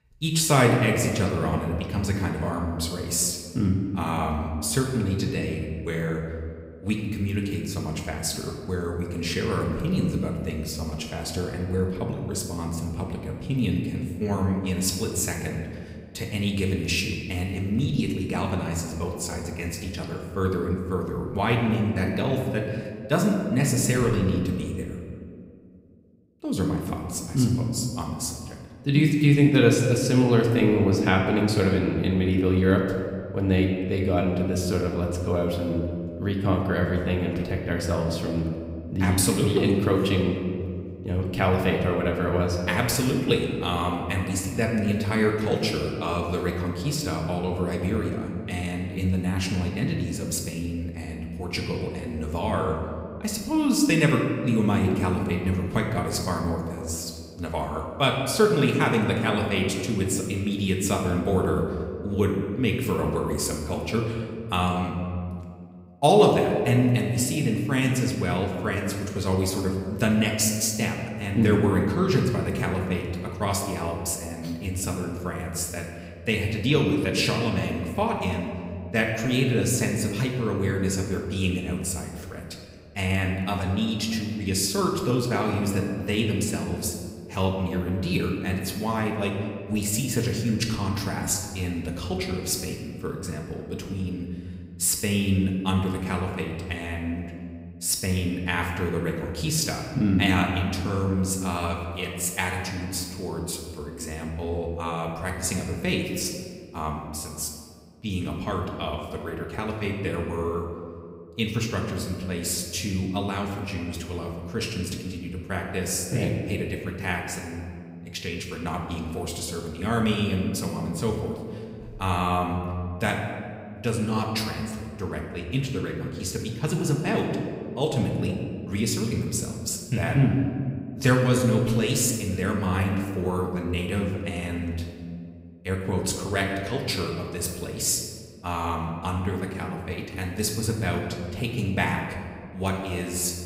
Each side eggs each other on, and it becomes a kind of arms race. Mm. Um, certainly today, where we can communicate so much faster, where we can share our opinions about things so much faster, and where public response and public opinion can form in a split second. To any given issue and immediately galvanizes both sides against each other further and further, widening that gulf that doesn't necessarily need to be there. Those are my thoughts, I suppose, mm. on this subject. You th- do you think that a, a similar thing was happening sort of in, in medieval Europe when they, they got into this sort of let's go out and reconquer everything and protect ourselves from the, Absolutely. the encroaching? You know, caliphate or whatever it was absolutely um, and we see that in the entire culture of the reconquista all over iberia and in the national identities of spain and portugal and navarre i suppose they never the umayyad caliphate never quite got as far north as navarre but certainly having the caliphate to its immediate southern border would make for a worrisome culture um, all of that and, and we see it in france as well france which was always sort of the next step and mm. there were incursions by the caliphate across the alps and in southern france that they had to deal with that charlemagne fought in that created a sense of hyper awareness of there being an outside threat and of a need to reassert those values that they themselves held near and dear and it's why like we see such a huge contrast in the culture of spain for example between Spain under the Caliphate and Spain after the Reconquista, mm. uh, in terms of its attitudes towards, for example, uh, practicing other faiths. Um, since being a part of the Greater Caliphate, there were infrastructures in place to allow for Jews, to allow for Christians to continue to practice. Right. They paid a different tax in exchange for not being forced to serve in the army, and so on and so forth. Um, that does not translate directly into the Reconquista because it was about ultimately reasserting themselves. That mm-hmm. there was no place in their mind for the native and air quotes correct culture of this place um, under the caliphate. And this was about taking back what is